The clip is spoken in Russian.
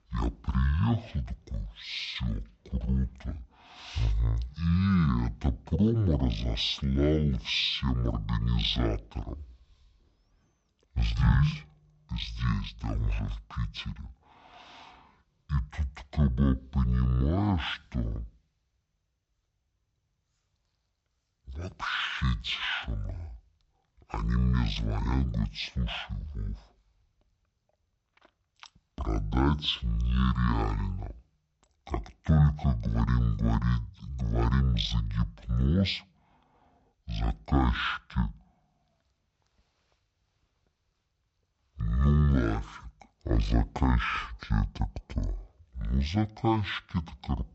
Я приехал такой, все, круто. Угу. И это промо разослал всем организаторам. Здесь? И, здесь, да, угу. уже в Питере. И тут как бы я понимаю, что вообще тишина. Они мне звонят, говорят, слушай, Вов, продать нереально. Как только говорим, говори, говорим за гипноз, заказчики... Ну нафиг. А заказчики это кто? Ну заказчики это